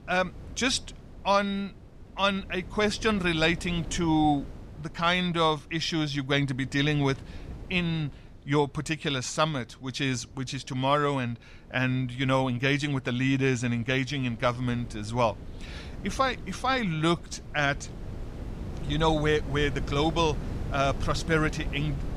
um, just on on a question relating to the kind of issues you're going to be dealing with in your particular summit which is which is tomorrow and and you know engaging with the leaders and engaging in government as well if i if i looked at you know where where the global uh, prosperity